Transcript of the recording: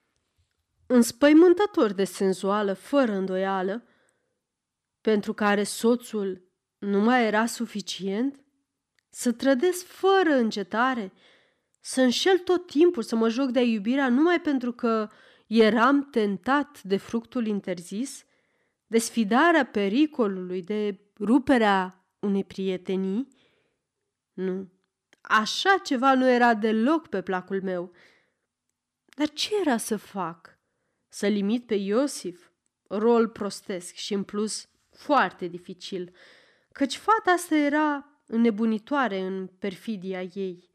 înspăimântător de senzuală, fără îndoială, pentru care soțul nu mai era suficient? Să trădez fără încetare? Să înșel tot timpul să mă joc de iubirea numai pentru că eram tentat de fructul interzis, de sfidarea pericolului, de ruperea unei prietenii? Nu, așa ceva nu era deloc pe placul meu. Dar ce era să fac? Să limit pe Iosif? Rol prostesc și în plus foarte dificil, căci fata asta era înnebunitoare în perfidia ei,